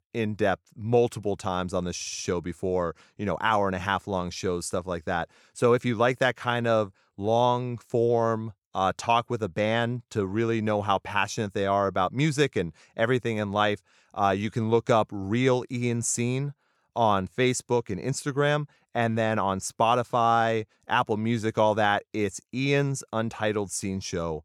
in-depth multiple times on the show before, you know, hour and a half long shows, stuff like that. So if you like that kind of long-form uh, talk with a band to really know how passionate they are about music and everything in life. Uh, you can look up Real Ian Scene on Facebook and Instagram, and then on Spotify, Apple Music, all that. It's Ian's Untitled Scene Show.